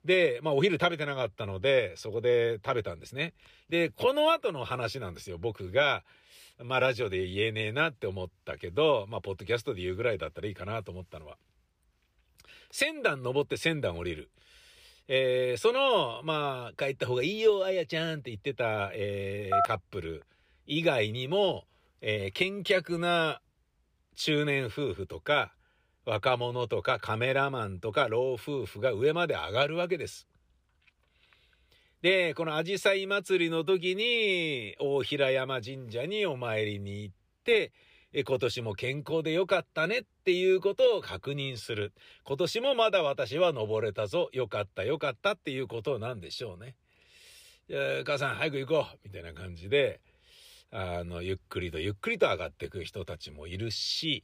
で、まあお昼食べてなかったので、そこで食べたんですね。で、この後の話なんですよ、僕が。まあラジオで言えねえなって思ったけど、まあポッドキャストで言うぐらいだったらいいかなと思ったのは。1000段登って1000段降りる。えー、その、まあ、帰った方がいいよ、あやちゃんって言ってた、えー、カップル、以外にも、えー、健脚な中年夫婦とか、若者とか、カメラマンとか、老夫婦が上まで上がるわけです。で、この紫陽花祭りの時に、大平山神社にお参りに行って、今年も健康で良かったねっていうことを確認する。今年もまだ私は登れたぞ。良かった良かったっていうことなんでしょうね。母さん早く行こうみたいな感じで、あの、ゆっくりとゆっくりと上がっていく人たちもいるし